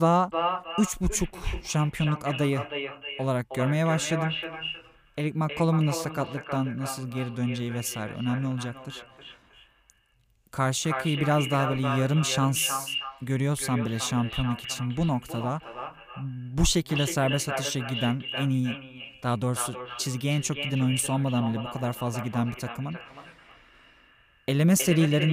daha 3.5 şampiyonluk adayı olarak görmeye başladım. Eric McCollum'un da sakatlıktan nasıl geri döneceği vesaire önemli olacaktır. Karşı biraz daha böyle yarım şans görüyorsan bile şampiyonluk için bu noktada bu şekilde serbest atışa giden en iyi daha doğrusu çizgiye en çok giden oyuncusu olmadan bile bu kadar fazla giden bir takımın eleme